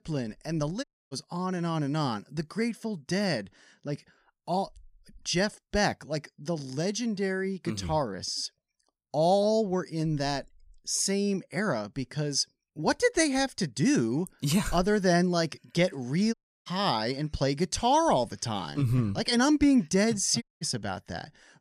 and the list goes on and on and on. The Grateful Dead, like all Jeff Beck, like the legendary guitarists, Mm -hmm. all were in that same era because. What did they have to do yeah. other than like get really high and play guitar all the time? Mm-hmm. Like and I'm being dead serious about that.